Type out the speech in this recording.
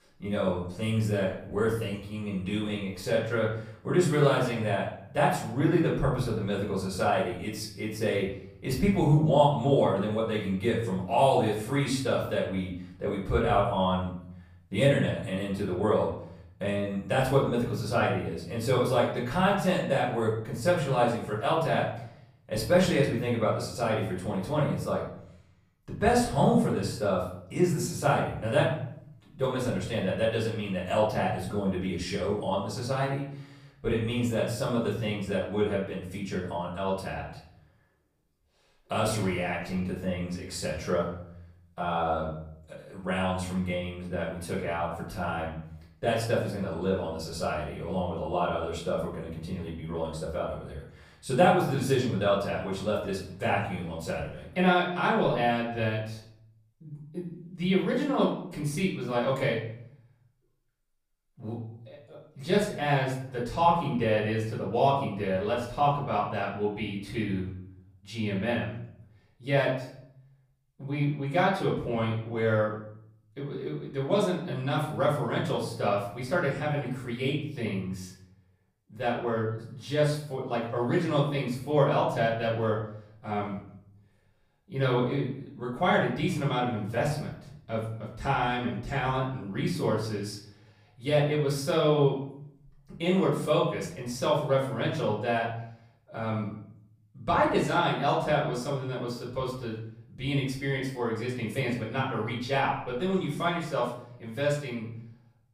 you know, things that we're thinking and doing, etc. We're just realizing that that's really the purpose of the Mythical Society. It's it's a is people who want more than what they can get from all the free stuff that we that we put out on the internet and into the world and that's what the mythical society is. And so it was like the content that we're conceptualizing for Ltat especially as we think about the society for 2020 it's like the best home for this stuff is the society. Now that mm-hmm. don't misunderstand that that doesn't mean that Ltat is going to be a show on the society but it means that some of the things that would have been featured on Ltat us reacting to things, et cetera, uh, rounds from games that we took out for time, that stuff is gonna live on the society along with a lot of other stuff, we're gonna continually be rolling stuff out over there. So that was the decision with LTAT which left this vacuum on Saturday. And I, I will add that the original conceit was like okay, just as the talking dead is to the walking dead, let's talk about that will be to gmm yet we we got to a point where it, it, there wasn't enough referential stuff we started having to create things that were just for like original things for LTET that were um, you know it required a decent amount of investment of of time and talent and resources yet it was so inward focused and self referential that um by design, LTAT was something that was supposed to be an experience for existing fans, but not to reach out. But then, when you find yourself investing